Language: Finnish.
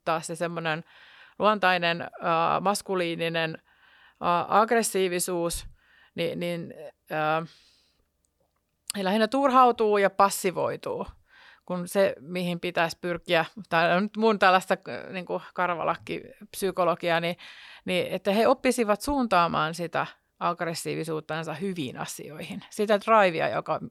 se semmoinen luontainen, uh, maskuliininen uh, aggressiivisuus, niin, niin äh, he lähinnä turhautuu ja passivoituu, kun se mihin pitäisi pyrkiä, tai on nyt mun tällaista niin karvalakki niin, niin, että he oppisivat suuntaamaan sitä aggressiivisuuttaansa hyviin asioihin, sitä raivia, joka